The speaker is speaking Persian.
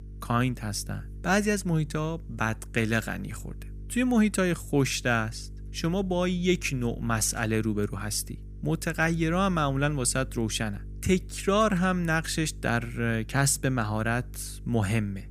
کایند هستن بعضی از محیط ها بد غنی خورده توی محیط های خوش شما با یک نوع مسئله روبرو هستی متغیرها معمولا واسه روشنه تکرار هم نقشش در کسب مهارت مهمه